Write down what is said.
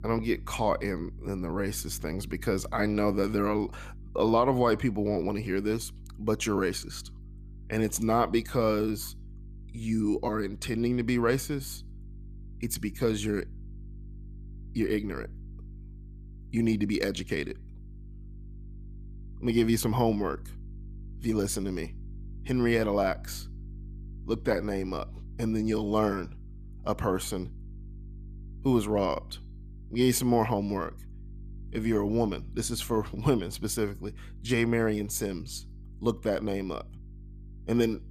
I don't get caught in, in the racist things because I know that there are a lot of white people won't want to hear this, but you're racist. And it's not because you are intending to be racist. It's because you're you're ignorant. You need to be educated. Let me give you some homework if you listen to me. Henrietta Lacks, look that name up, and then you'll learn a person who was robbed. We need some more homework. If you're a woman, this is for women specifically. J. Marion Sims, look that name up. And then